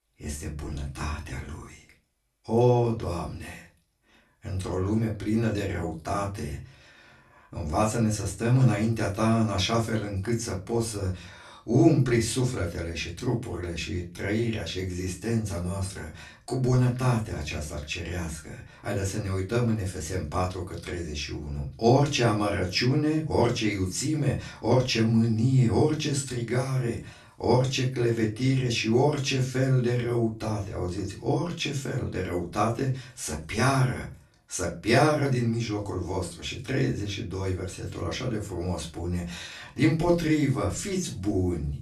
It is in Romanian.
este bunătatea lui. O, Doamne, într-o lume plină de răutate, învață-ne să stăm înaintea Ta în așa fel încât să poți să umpli sufletele și trupurile și trăirea și existența noastră cu bunătatea aceasta cerească. Haideți să ne uităm în Efesem 4, 31. Orice amărăciune, orice iuțime, orice mânie, orice strigare, orice clevetire și orice fel de răutate, auziți, orice fel de răutate să piară să piară din mijlocul vostru și 32 versetul așa de frumos spune, din potrivă fiți buni,